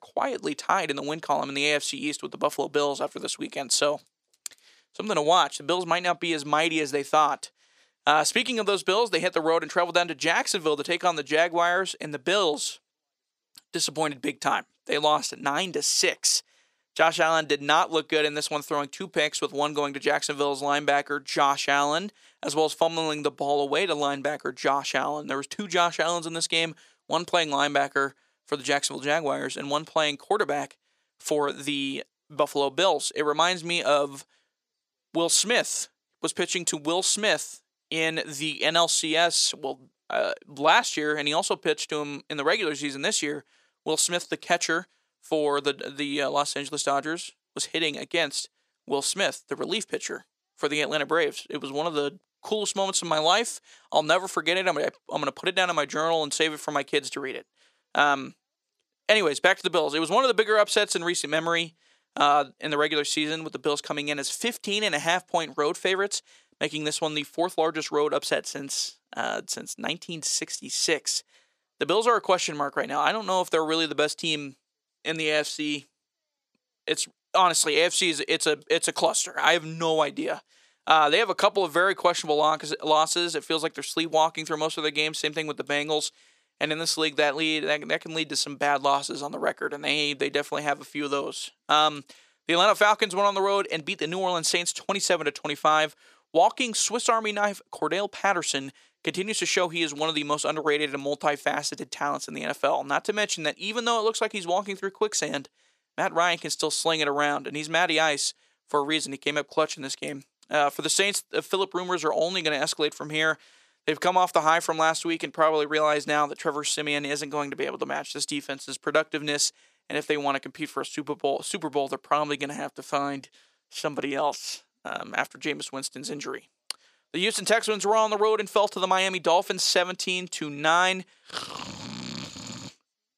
quietly tied in the win column in the AFC East with the Buffalo Bills after this weekend. So something to watch. The Bills might not be as mighty as they thought. Uh, speaking of those bills, they hit the road and traveled down to Jacksonville to take on the Jaguars. And the Bills disappointed big time. They lost nine to six. Josh Allen did not look good in this one, throwing two picks, with one going to Jacksonville's linebacker Josh Allen, as well as fumbling the ball away to linebacker Josh Allen. There was two Josh Allens in this game: one playing linebacker for the Jacksonville Jaguars, and one playing quarterback for the Buffalo Bills. It reminds me of Will Smith was pitching to Will Smith. In the NLCS, well, uh, last year, and he also pitched to him in the regular season this year. Will Smith, the catcher for the the uh, Los Angeles Dodgers, was hitting against Will Smith, the relief pitcher for the Atlanta Braves. It was one of the coolest moments of my life. I'll never forget it. I'm gonna, I'm going to put it down in my journal and save it for my kids to read it. Um. Anyways, back to the Bills. It was one of the bigger upsets in recent memory. Uh, in the regular season, with the Bills coming in as 15 and a half point road favorites. Making this one the fourth largest road upset since uh, since nineteen sixty six. The Bills are a question mark right now. I don't know if they're really the best team in the AFC. It's honestly AFC is it's a it's a cluster. I have no idea. Uh, they have a couple of very questionable losses. It feels like they're sleepwalking through most of the games. Same thing with the Bengals. And in this league, that lead that can lead to some bad losses on the record, and they they definitely have a few of those. Um, the Atlanta Falcons went on the road and beat the New Orleans Saints twenty seven to twenty five walking swiss army knife cordell patterson continues to show he is one of the most underrated and multifaceted talents in the nfl not to mention that even though it looks like he's walking through quicksand matt ryan can still sling it around and he's matty ice for a reason he came up clutch in this game uh, for the saints the phillip rumors are only going to escalate from here they've come off the high from last week and probably realize now that trevor Simeon isn't going to be able to match this defense's productiveness and if they want to compete for a super bowl super bowl they're probably going to have to find somebody else um, after Jameis Winston's injury, the Houston Texans were on the road and fell to the Miami Dolphins seventeen to nine.